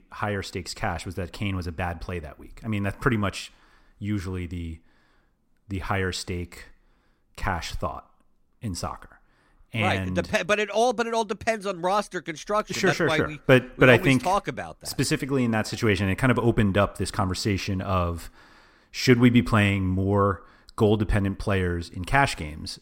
higher stakes cash was that Kane was a bad play that week. I mean, that's pretty much usually the the higher stake cash thought in soccer. And right. Dep- but it all but it all depends on roster construction. Sure, that's sure, sure. We, But we but I think talk about that. specifically in that situation, it kind of opened up this conversation of should we be playing more gold dependent players in cash games.